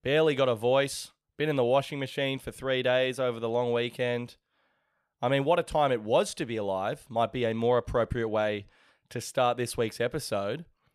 Barely got a voice. Been in the washing machine for three days over the long weekend. I mean, what a time it was to be alive might be a more appropriate way to start this week's episode.